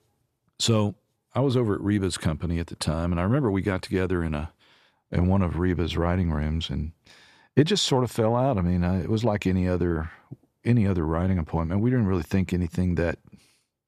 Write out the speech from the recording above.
So I was over at Reba's company at the time, and I remember we got together in a in one of Reba's writing rooms, and it just sort of fell out. I mean, I, it was like any other any other writing appointment. We didn't really think anything that